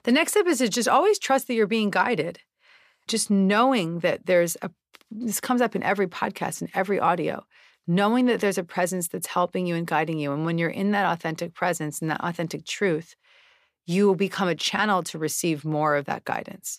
the next step is to just always trust that you're being guided just knowing that there's a this comes up in every podcast and every audio, knowing that there's a presence that's helping you and guiding you. And when you're in that authentic presence and that authentic truth, you will become a channel to receive more of that guidance.